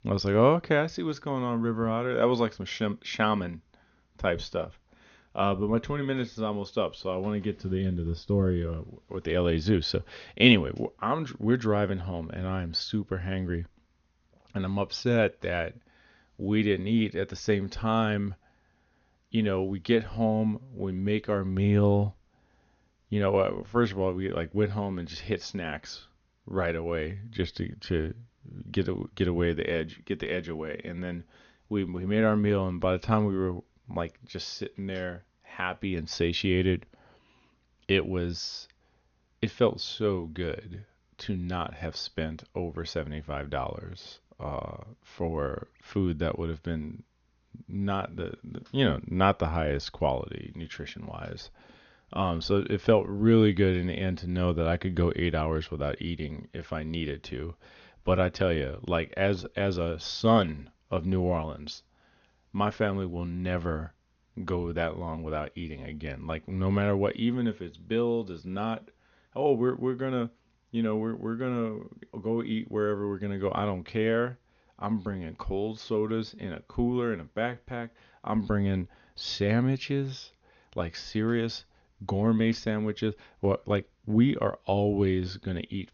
I was like, oh, okay, I see what's going on, River Otter. That was like some shaman type stuff. Uh, but my twenty minutes is almost up, so I want to get to the end of the story uh, with the LA Zoo. So, anyway, I'm we're driving home, and I am super hangry. and I'm upset that we didn't eat at the same time. You know, we get home, we make our meal. You know, uh, first of all, we like went home and just hit snacks right away, just to to get get away the edge, get the edge away. And then we we made our meal, and by the time we were like just sitting there happy and satiated it was it felt so good to not have spent over $75 uh, for food that would have been not the, the you know not the highest quality nutrition wise Um, so it felt really good in the end to know that i could go eight hours without eating if i needed to but i tell you like as as a son of new orleans my family will never go that long without eating again like no matter what even if it's billed is not oh we're, we're gonna you know we're, we're gonna go eat wherever we're gonna go I don't care I'm bringing cold sodas in a cooler in a backpack I'm bringing sandwiches like serious gourmet sandwiches what well, like we are always gonna eat